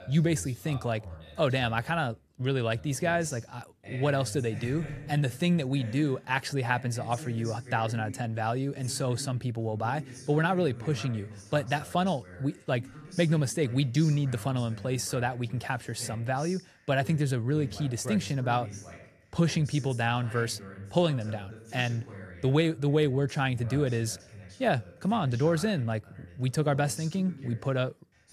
you basically think like oh damn i kind of really like these guys like i what else do they do? And the thing that we do actually happens to offer you a thousand out of ten value, and so some people will buy. But we're not really pushing you. But that funnel, we like. Make no mistake, we do need the funnel in place so that we can capture some value. But I think there's a really key distinction right. about pushing people down versus pulling them down. And the way the way we're trying to do it is, yeah, come on, the door's in. Like we took our best thinking, we put a,